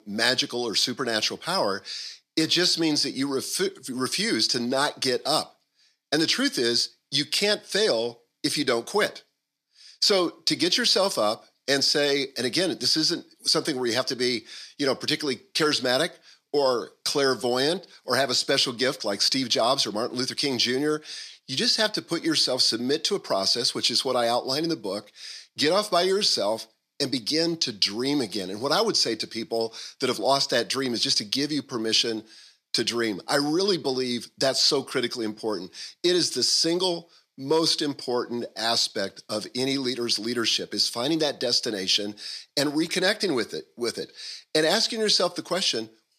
magical or supernatural power it just means that you refu- refuse to not get up and the truth is you can't fail if you don't quit so to get yourself up and say, and again, this isn't something where you have to be, you know, particularly charismatic or clairvoyant or have a special gift like Steve Jobs or Martin Luther King Jr. You just have to put yourself, submit to a process, which is what I outline in the book, get off by yourself and begin to dream again. And what I would say to people that have lost that dream is just to give you permission to dream. I really believe that's so critically important. It is the single most important aspect of any leader's leadership is finding that destination and reconnecting with it with it and asking yourself the question